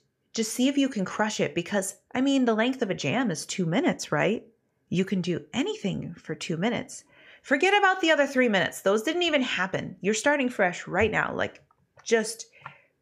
just see if you can crush it because I mean, the length of a jam is two minutes, right? You can do anything for two minutes. Forget about the other three minutes, those didn't even happen. You're starting fresh right now. Like, just